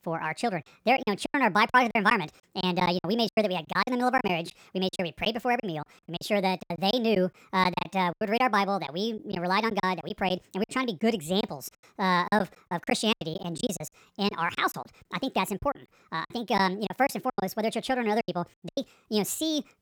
for our children. You know, children are a byproduct of their environment. and uh, you know, we made sure that we had god in the middle of our marriage. we made sure we prayed before every meal. we made sure that uh, they knew uh, that uh, we would read our bible, that we you know, relied on god, that we prayed. and we were trying to be good examples uh, of, of christianity and jesus in our household. i think that's important. Uh, i think, um, you know, first and foremost, whether it's your children or other people, they, you know, see